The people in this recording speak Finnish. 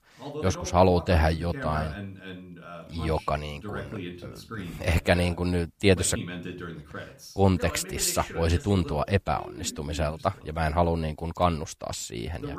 joskus haluaa tehdä jotain, joka niin kun, ehkä niin tietyssä kontekstissa voisi tuntua epäonnistumiselta, ja mä en halua niin kuin kannustaa siihen. Ja